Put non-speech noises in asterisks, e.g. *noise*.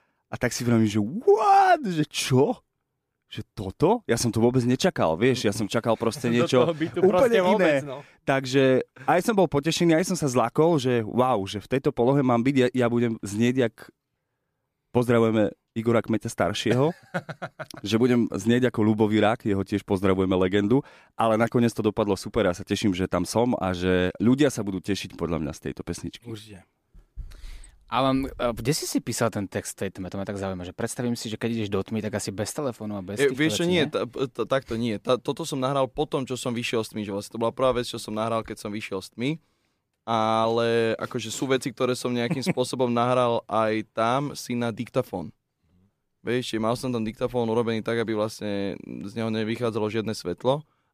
A tak si vravím, že... What? že čo? Že toto? Ja som to vôbec nečakal, vieš? Ja som čakal proste niečo... Úplne proste vôbec, iné. No. Takže aj som bol potešený, aj som sa zlakol, že... wow, že v tejto polohe mám byť, ja, ja budem znieť, ako... pozdravujeme. Igora Kmeta staršieho, *laughs* že budem znieť ako ľubový rak, jeho tiež pozdravujeme legendu, ale nakoniec to dopadlo super a ja sa teším, že tam som a že ľudia sa budú tešiť podľa mňa z tejto pesničky. Ale kde si si písal ten text tej to, to, to ma tak zaujíma, že predstavím si, že keď ideš do tmy, tak asi bez telefónu a bez je, tých vecí, nie? Takto nie. Toto som nahral po tom, čo som vyšiel s tmy, že to bola prvá vec, čo som nahral, keď som vyšiel s tmy. Ale akože sú veci, ktoré som nejakým spôsobom nahral aj tam, si na diktafón. Viete, ešte mal som tam diktafón urobený tak, aby vlastne z neho nevychádzalo žiadne svetlo